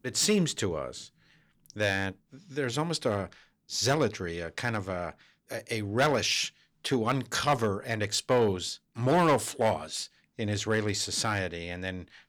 It seems to us that there's almost a zealotry, a kind of a, a relish to uncover and expose moral flaws. In Israeli society, and then